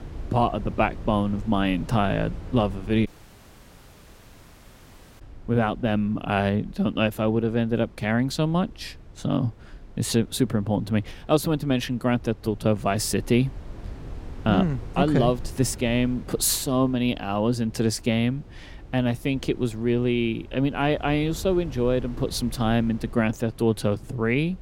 part of the backbone of my entire love of video without them, I don't know if I would have ended up caring so much. So it's super important to me. I also want to mention Grand Theft Auto Vice City. Uh, mm, okay. I loved this game, put so many hours into this game. And I think it was really, I mean, I, I also enjoyed and put some time into Grand Theft Auto 3,